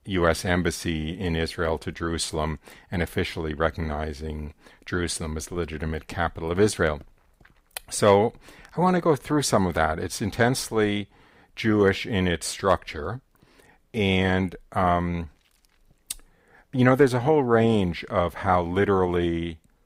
U.S. Embassy in Israel to Jerusalem and officially recognizing Jerusalem as the legitimate capital of Israel. So I want to go through some of that. It's intensely Jewish in its structure. And, um, you know, there's a whole range of how literally.